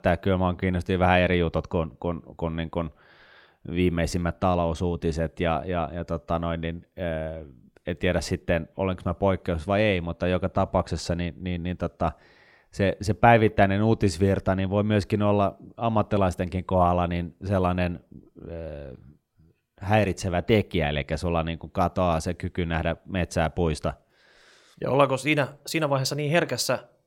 kyllä mä oon kiinnostunut vähän eri jutut kuin, kuin, kuin, niin kuin viimeisimmät talousuutiset ja, en ja, ja tota niin, tiedä sitten, olenko mä poikkeus vai ei, mutta joka tapauksessa niin, niin, niin, tota, se, se, päivittäinen uutisvirta niin voi myöskin olla ammattilaistenkin kohdalla niin sellainen ää, häiritsevä tekijä, eli sulla niin kuin katoaa se kyky nähdä metsää poista. Ja ollaanko siinä, siinä, vaiheessa niin herkässä